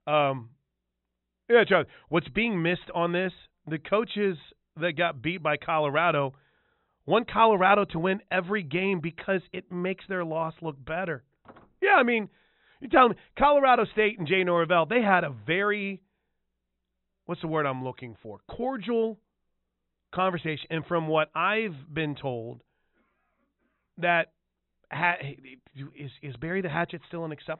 Um Yeah, Travis, what's being missed on this? The coaches that got beat by Colorado one Colorado to win every game because it makes their loss look better. Yeah, I mean, you telling me Colorado State and Jay Norvell—they had a very what's the word I'm looking for—cordial conversation. And from what I've been told, that is—is Barry the Hatchet still an